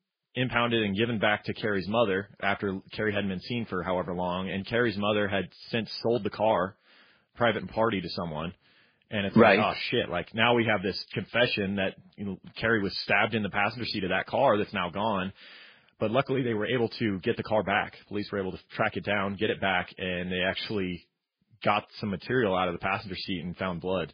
impounded and given back to Carrie's mother after Carrie hadn't been seen for however long. And Carrie's mother had since sold the car private and party to someone. And it's right. like, oh shit. Like now we have this confession that, you know, Carrie was stabbed in the passenger seat of that car. That's now gone. But luckily they were able to get the car back. Police were able to track it down, get it back. And they actually got some material out of the passenger seat and found blood.